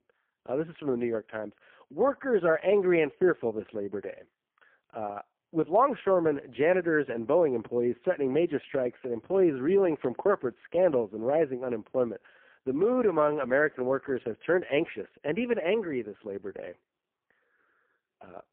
uh, This is from the New York Times. Workers are angry and fearful this Labor Day, uh, with longshoremen, janitors, and Boeing employees threatening major strikes, and employees reeling from corporate scandals and rising unemployment. The mood among American workers has turned anxious and even angry this Labor Day. Uh,